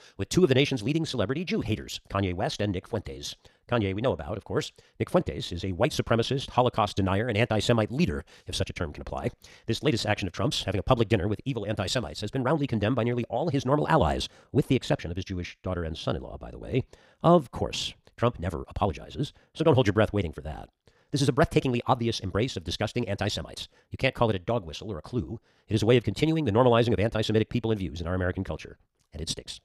with two of the nation's leading celebrity Jew-haters, Kanye West and Nick Fuentes. Kanye, we know about, of course. Nick Fuentes is a white supremacist, Holocaust denier, and anti Semite leader, if such a term can apply. This latest action of Trump's, having a public dinner with evil anti Semites, has been roundly condemned by nearly all his normal allies, with the exception of his Jewish daughter and son in law, by the way. Of course, Trump never apologizes, so don't hold your breath waiting for that. This is a breathtakingly obvious embrace of disgusting anti Semites. You can't call it a dog whistle or a clue. It is a way of continuing the normalizing of anti Semitic people and views in our American culture. And it sticks.